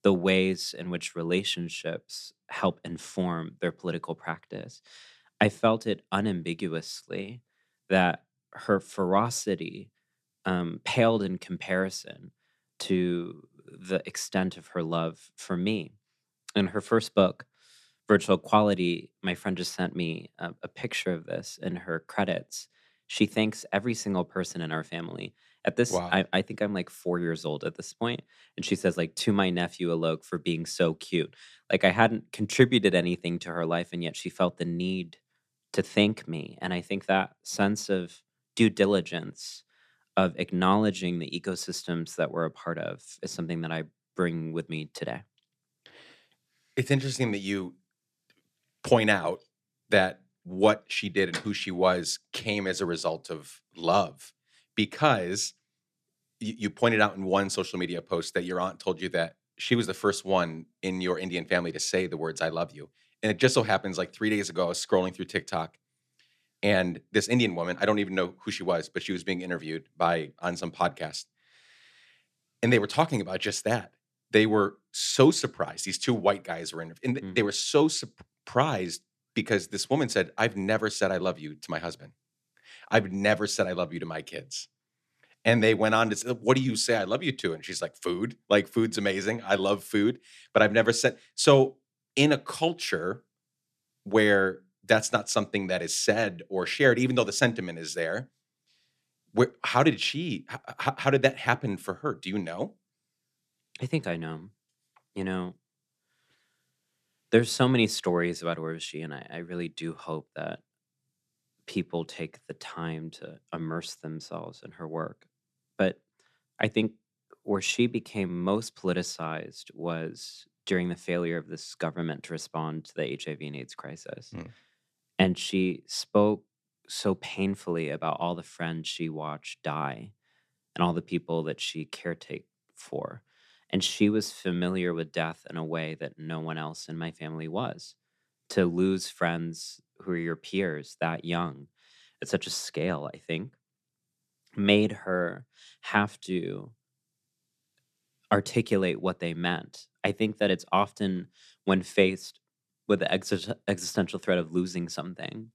the ways in which relationships help inform their political practice. I felt it unambiguously that her ferocity. Um, paled in comparison to the extent of her love for me. In her first book, Virtual Quality, my friend just sent me a, a picture of this in her credits. She thanks every single person in our family. At this, wow. I I think I'm like four years old at this point. And she says, like, to my nephew Alok for being so cute. Like I hadn't contributed anything to her life, and yet she felt the need to thank me. And I think that sense of due diligence of acknowledging the ecosystems that we're a part of is something that i bring with me today it's interesting that you point out that what she did and who she was came as a result of love because you pointed out in one social media post that your aunt told you that she was the first one in your indian family to say the words i love you and it just so happens like three days ago i was scrolling through tiktok and this Indian woman, I don't even know who she was, but she was being interviewed by on some podcast. And they were talking about just that. They were so surprised. These two white guys were in. They were so surprised because this woman said, I've never said I love you to my husband. I've never said I love you to my kids. And they went on to say, What do you say I love you to? And she's like, Food. Like food's amazing. I love food, but I've never said. So in a culture where, that's not something that is said or shared, even though the sentiment is there. Where, how did she? H- how did that happen for her? Do you know? I think I know. You know, there's so many stories about she, and I, I really do hope that people take the time to immerse themselves in her work. But I think where she became most politicized was during the failure of this government to respond to the HIV/AIDS and AIDS crisis. Mm. And she spoke so painfully about all the friends she watched die and all the people that she caretaked for. And she was familiar with death in a way that no one else in my family was. To lose friends who are your peers that young at such a scale, I think, made her have to articulate what they meant. I think that it's often when faced with the exi- existential threat of losing something